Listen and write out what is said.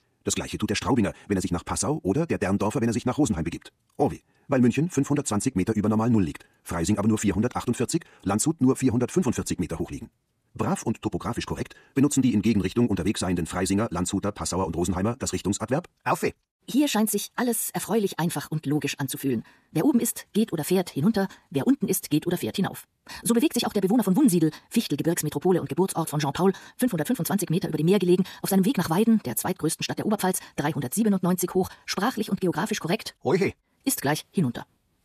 das gleiche tut der Straubinger, wenn er sich nach Passau, oder der Derndorfer, wenn er sich nach Rosenheim begibt. Orwe, oh weil München 520 Meter über Normal Null liegt, Freising aber nur 448, Landshut nur 445 Meter hoch liegen. Brav und topografisch korrekt benutzen die in Gegenrichtung unterwegs seienden Freisinger, Landshuter, Passauer und Rosenheimer das Richtungsadverb Auf hier scheint sich alles erfreulich einfach und logisch anzufühlen wer oben ist geht oder fährt hinunter wer unten ist geht oder fährt hinauf so bewegt sich auch der bewohner von wunsiedel fichtelgebirgsmetropole und geburtsort von jean paul 525 meter über dem meer gelegen auf seinem weg nach weiden der zweitgrößten stadt der oberpfalz 397 hoch sprachlich und geografisch korrekt Heu he ist gleich hinunter